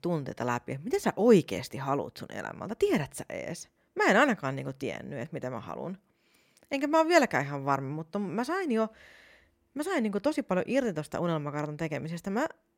tunteita läpi, että mitä sä oikeasti haluat sun elämältä, tiedät sä edes? Mä en ainakaan niin kuin tiennyt, että mitä mä haluan. Enkä mä ole vieläkään ihan varma, mutta mä sain jo mä sain niin kuin tosi paljon irti tuosta unelmakartan tekemisestä. Mä